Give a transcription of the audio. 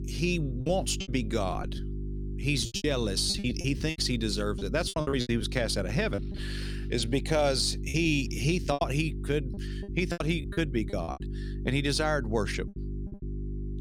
he wants to be God. He's jealous he, he thinks he deserves it that's one of the reasons he was cast out of heaven is because he he thought he could he thought he could be God and he desired worship